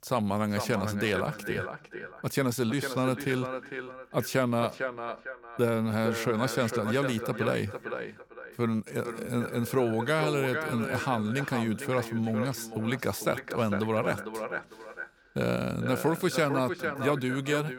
sammanhang att känna sig delaktig. Att känna sig lyssnade till. Att känna den här sköna känslan att jag litar på dig. För en, en, en fråga eller ett, en handling kan ju utföras på många olika sätt och ändå vara rätt. Eh, när folk får känna att jag duger,